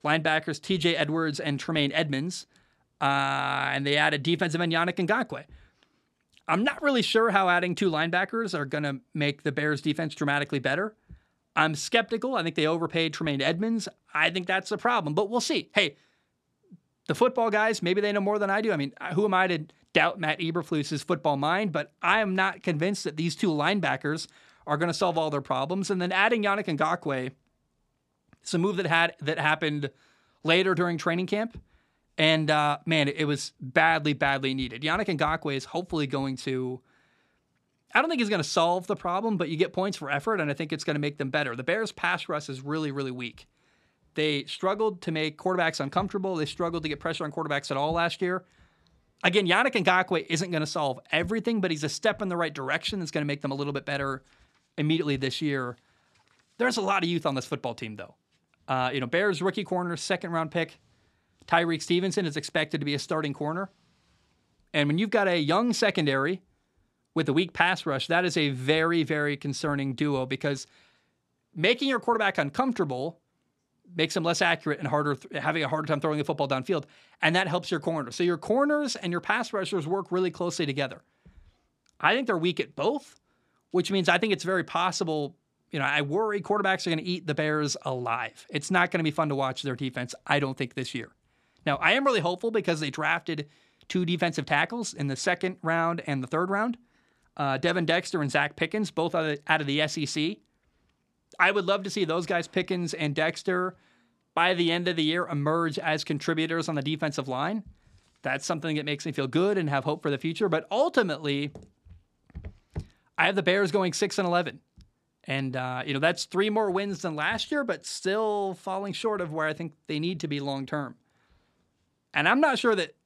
linebackers T.J. Edwards and Tremaine Edmonds, uh, and they added defensive end Yannick Ngakwe. I'm not really sure how adding two linebackers are gonna make the Bears' defense dramatically better. I'm skeptical. I think they overpaid Tremaine Edmonds. I think that's the problem. But we'll see. Hey. The football guys, maybe they know more than I do. I mean, who am I to doubt Matt Eberflus' football mind? But I am not convinced that these two linebackers are going to solve all their problems. And then adding Yannick Ngakwe—it's a move that had that happened later during training camp—and uh, man, it was badly, badly needed. Yannick Ngakwe is hopefully going to—I don't think he's going to solve the problem, but you get points for effort, and I think it's going to make them better. The Bears' pass rush is really, really weak. They struggled to make quarterbacks uncomfortable. They struggled to get pressure on quarterbacks at all last year. Again, Yannick Ngakwe isn't going to solve everything, but he's a step in the right direction that's going to make them a little bit better immediately this year. There's a lot of youth on this football team, though. Uh, you know, Bears rookie corner, second round pick. Tyreek Stevenson is expected to be a starting corner. And when you've got a young secondary with a weak pass rush, that is a very, very concerning duo because making your quarterback uncomfortable makes them less accurate and harder, th- having a harder time throwing the football downfield. And that helps your corners. So your corners and your pass rushers work really closely together. I think they're weak at both, which means I think it's very possible. You know, I worry quarterbacks are going to eat the Bears alive. It's not going to be fun to watch their defense, I don't think, this year. Now, I am really hopeful because they drafted two defensive tackles in the second round and the third round. Uh, Devin Dexter and Zach Pickens, both out of the, out of the SEC i would love to see those guys pickens and dexter by the end of the year emerge as contributors on the defensive line that's something that makes me feel good and have hope for the future but ultimately i have the bears going six and eleven and uh, you know that's three more wins than last year but still falling short of where i think they need to be long term and i'm not sure that